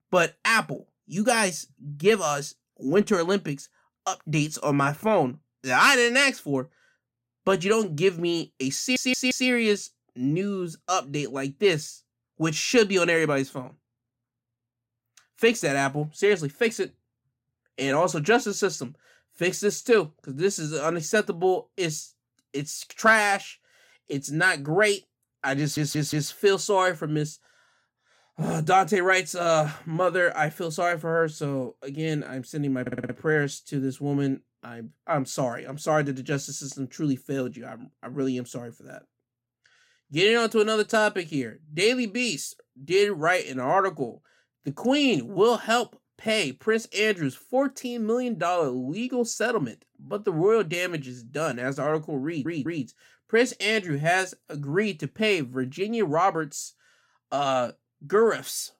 But Apple, you guys give us Winter Olympics updates on my phone that I didn't ask for but you don't give me a serious news update like this which should be on everybody's phone fix that apple seriously fix it and also justice system fix this too because this is unacceptable it's it's trash it's not great i just feel sorry for miss dante writes uh mother i feel sorry for her so again i'm sending my prayers to this woman I'm I'm sorry. I'm sorry that the justice system truly failed you. I I really am sorry for that. Getting onto another topic here, Daily Beast did write an article. The Queen will help pay Prince Andrew's fourteen million dollar legal settlement, but the royal damage is done. As the article reads, Prince Andrew has agreed to pay Virginia Roberts, uh,